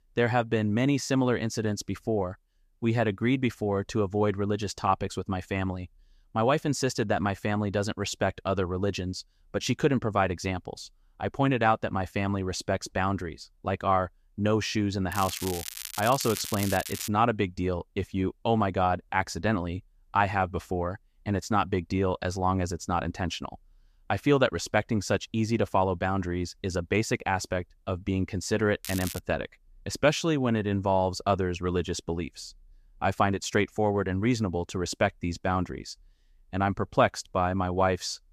there have been many similar incidents before we had agreed before to avoid religious topics with my family my wife insisted that my family doesn't respect other religions but she couldn't provide examples i pointed out that my family respects boundaries like our no shoes in the house rule i also explained that it's not a big deal if you oh my god accidentally i have before and it's not big deal as long as it's not intentional I feel that respecting such easy to follow boundaries is a basic aspect of being considerate and empathetic, especially when it involves others' religious beliefs. I find it straightforward and reasonable to respect these boundaries, and I'm perplexed by my wife's